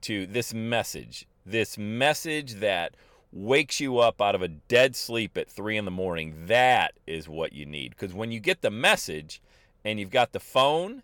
to this message, this message that wakes you up out of a dead sleep at three in the morning. That is what you need, because when you get the message, and you've got the phone,